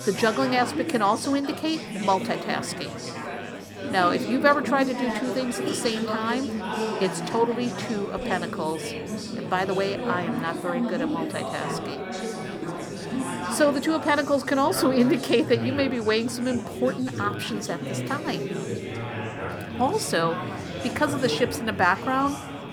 The juggling aspect can also indicate multitasking. Now, if you've ever tried to do two things at the same time, it's totally two of pentacles. And by the way, I am not very good at multitasking. So, the two of pentacles can also indicate that you may be weighing some important options at this time. Also, because of the ships in the background,